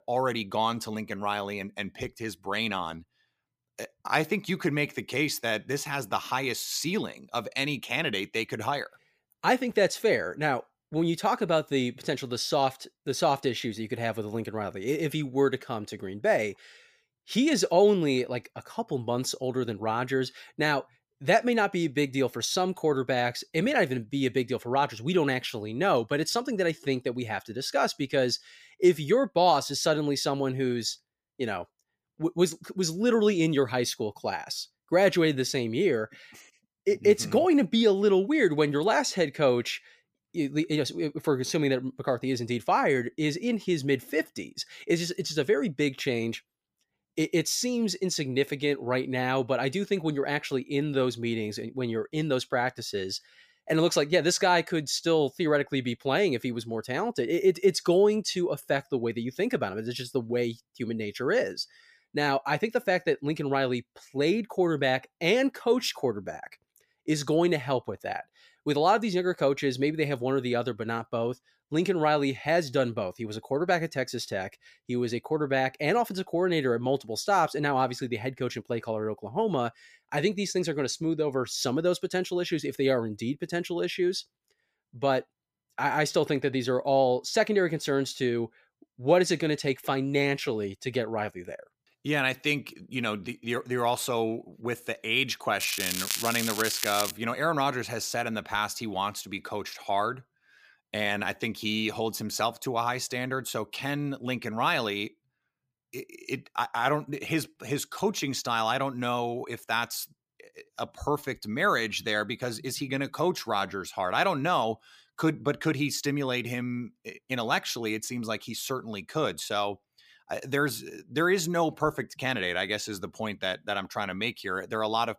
already gone to lincoln riley and, and picked his brain on i think you could make the case that this has the highest ceiling of any candidate they could hire i think that's fair now when you talk about the potential the soft the soft issues that you could have with lincoln riley if he were to come to green bay he is only like a couple months older than Rodgers. Now, that may not be a big deal for some quarterbacks. It may not even be a big deal for Rodgers. We don't actually know, but it's something that I think that we have to discuss because if your boss is suddenly someone who's you know w- was was literally in your high school class, graduated the same year, it, mm-hmm. it's going to be a little weird when your last head coach, you know, for assuming that McCarthy is indeed fired, is in his mid fifties. It's, it's just a very big change. It seems insignificant right now, but I do think when you're actually in those meetings and when you're in those practices, and it looks like, yeah, this guy could still theoretically be playing if he was more talented, it, it's going to affect the way that you think about him. It's just the way human nature is. Now, I think the fact that Lincoln Riley played quarterback and coached quarterback. Is going to help with that. With a lot of these younger coaches, maybe they have one or the other, but not both. Lincoln Riley has done both. He was a quarterback at Texas Tech, he was a quarterback and offensive coordinator at multiple stops, and now obviously the head coach and play caller at Oklahoma. I think these things are going to smooth over some of those potential issues if they are indeed potential issues. But I, I still think that these are all secondary concerns to what is it going to take financially to get Riley there? Yeah, and I think you know they're the, also with the age question, running the risk of you know Aaron Rodgers has said in the past he wants to be coached hard, and I think he holds himself to a high standard. So can Lincoln Riley? It, it I, I don't his his coaching style. I don't know if that's a perfect marriage there because is he going to coach Rodgers hard? I don't know. Could but could he stimulate him intellectually? It seems like he certainly could. So there's there is no perfect candidate i guess is the point that that i'm trying to make here there are a lot of